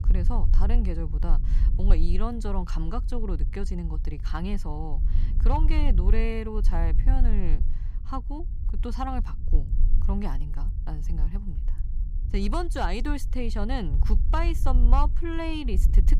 그래서 다른 계절보다 뭔가 이런저런 감각적으로 느껴지는 것들이 강해서, 그런 게 노래로 잘 표현을 하고, 또 사랑을 받고, 그런 게 아닌가? 라는 생각을 해봅니다. 자, 이번 주 아이돌 스테이션은 굿바이 썸머 플레이리스트